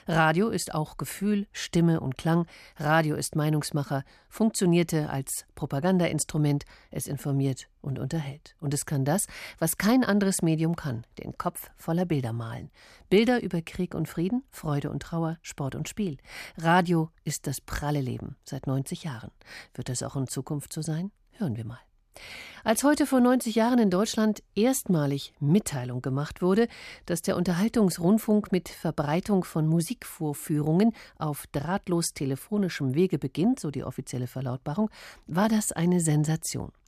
Radio ist auch Gefühl, Stimme und Klang. Radio ist Meinungsmacher, funktionierte als Propagandainstrument, es informiert und unterhält und es kann das, was kein anderes Medium kann, den Kopf voller Bilder malen. Bilder über Krieg und Frieden, Freude und Trauer, Sport und Spiel. Radio ist das pralle Leben seit 90 Jahren. Wird es auch in Zukunft so sein? Hören wir mal. Als heute vor 90 Jahren in Deutschland erstmalig Mitteilung gemacht wurde, dass der Unterhaltungsrundfunk mit Verbreitung von Musikvorführungen auf drahtlos telefonischem Wege beginnt, so die offizielle Verlautbarung, war das eine Sensation.